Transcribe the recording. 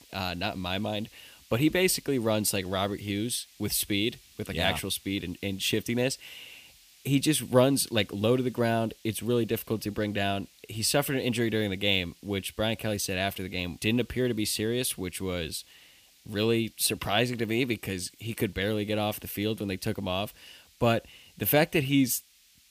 uh, not in my mind but he basically runs like robert hughes with speed with like yeah. actual speed and, and shiftiness he just runs like low to the ground it's really difficult to bring down he suffered an injury during the game which brian kelly said after the game didn't appear to be serious which was really surprising to me because he could barely get off the field when they took him off but the fact that he's